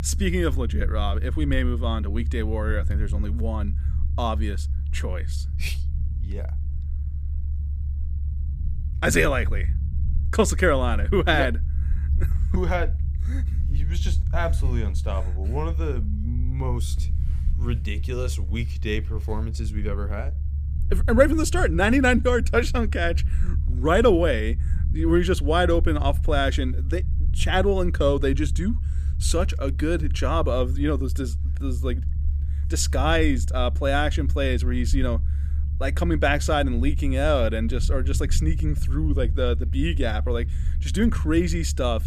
Speaking of Legit Rob, if we may move on to Weekday Warrior, I think there's only one obvious choice. yeah. Isaiah Likely, Coastal Carolina, who had who had he was just absolutely unstoppable. One of the most ridiculous weekday performances we've ever had. And right from the start, 99-yard touchdown catch right away, where he's just wide open off flash. And Chadwell and Co. They just do such a good job of you know those dis- those like disguised uh, play action plays where he's you know like coming backside and leaking out and just or just like sneaking through like the, the B gap or like just doing crazy stuff.